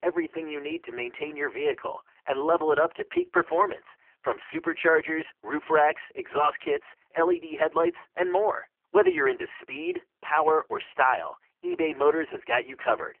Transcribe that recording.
everything you need to maintain your vehicle and level it up to peak performance from superchargers, roof racks, exhaust kits, LED headlights, and more. Whether you're into speed, power, or style, eBay Motors has got you covered.